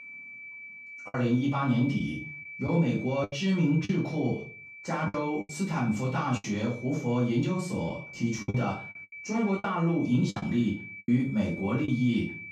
。二零一八年底，由美国知名智库加州斯坦福大学胡佛研究所提出的《中国大陆影响力与美国利益